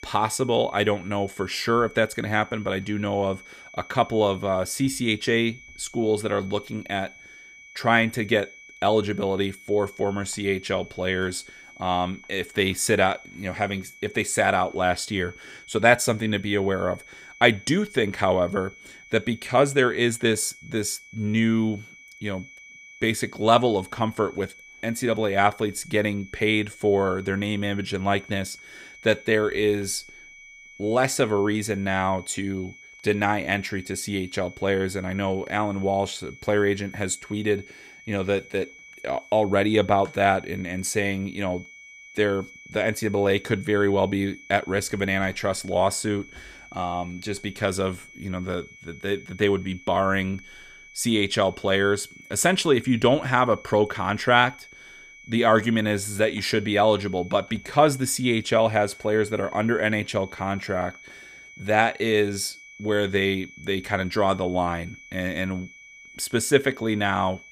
possible i don't know for sure if that's going to happen but i do know of a couple of uh, ccha schools that are looking at trying to get eligibility for former chl players um, if they sit out you know having if they sat out last year so that's something to be aware of i do think however that because there is this this new you know basic level of comfort with NCAA athletes getting paid for their name image and likeness that there is less of a reason now to deny entry to CHL players and I know Alan Walsh the player agent has tweeted you know that that already about that and and saying you know they the NCAA could very well be at risk of an antitrust lawsuit um, just because of you know the, the, the that they would be barring CHL players essentially if you don't have a pro contract, the argument is, is that you should be eligible, but because the CHL has players that are under NHL contract, that is where they they kind of draw the line. And, and specifically now,